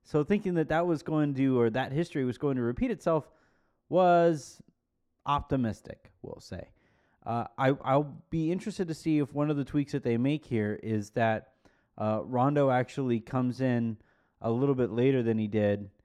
so thinking that that was going to or that history was going to repeat itself was optimistic. We'll say uh, I I'll be interested to see if one of the tweaks that they make here is that. Uh, Rondo actually comes in a little bit later than he did,